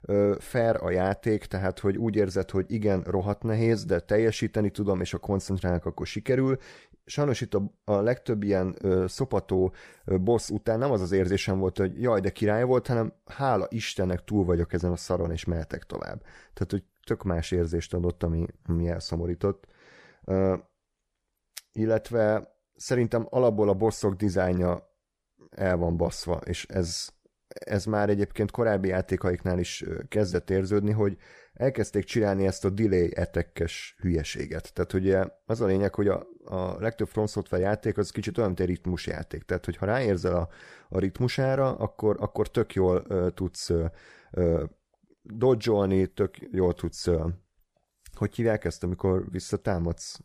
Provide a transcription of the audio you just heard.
ö, fair a játék, tehát hogy úgy érzed, hogy igen, rohadt nehéz, de teljesíteni tudom, és a koncentrálok, akkor sikerül, Sajnos itt a, a legtöbb ilyen ö, szopató ö, boss után nem az az érzésem volt, hogy jaj, de király volt, hanem hála istennek túl vagyok ezen a szaron, és mehetek tovább. Tehát, hogy tök más érzést adott, ami, ami elszomorított. Ö, illetve szerintem alapból a bossok dizájnja el van basszva, és ez, ez már egyébként korábbi játékaiknál is kezdett érződni, hogy elkezdték csinálni ezt a delay etekkes hülyeséget. Tehát, ugye, az a lényeg, hogy a a legtöbb From játék az kicsit olyan, mint egy ritmus játék. Tehát, hogyha ráérzel a, a ritmusára, akkor, akkor tök jól uh, tudsz uh, tök jól tudsz uh, hogy hívják ezt, amikor visszatámadsz uh,